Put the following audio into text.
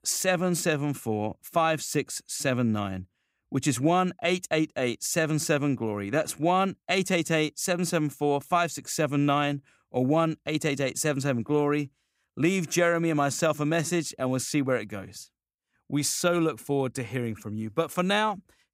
seven seven four five six seven nine, which is one eight eight eight seven seven glory. That's one eight eight eight seven seven four five six seven nine or one eight eight eight seven seven glory. Leave Jeremy and myself a message, and we'll see where it goes. We so look forward to hearing from you, but for now